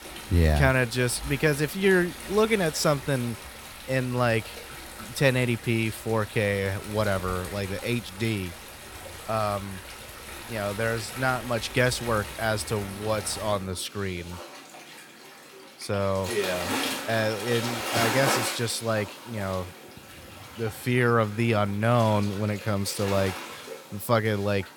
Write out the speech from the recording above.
yeah. Kind of just because if you're looking at something in like 1080p, 4K, whatever, like the HD, um, you know, there's not much guesswork as to what's on the screen. So yeah, uh, and I guess it's just like you know, the fear of the unknown when it comes to like fucking like.